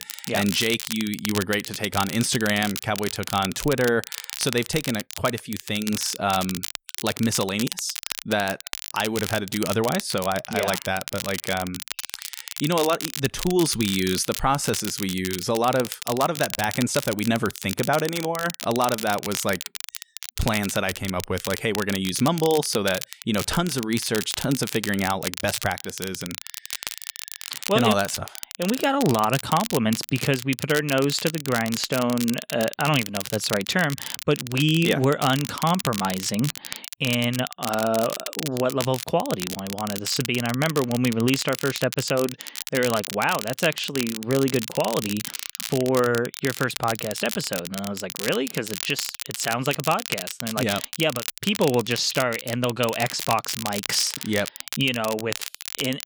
Yeah. And Jake, you, you were great to take on Instagram. Cowboy took on Twitter. So they've taken a, quite a few things, um, like miscellaneous that I would have had to do otherwise. So I, yeah. I like that. But like, um, you know, a lot the tools we use, the processes we use, a lot of a lot of that back end stuff that we never think about anymore, a lot of that was like plans that I came up with, like, hey, we're gonna use Mumble so that, you know, tons of research, tons of figuring out like best practices and, well, and yeah. all that stuff and we got a lot of compliments because we put our nose to the grindstone uh, i don't even know if that's the right term but we yeah. were uncompromising in uh, what level of quality we wanted this to be and i remember when we released our first episode they were like wow that's actually really good quality for your first podcast episode and i was like really because it just it sounds like a podcast and they're like yep. yeah but people will just start and they'll go xbox mics yep you know with in,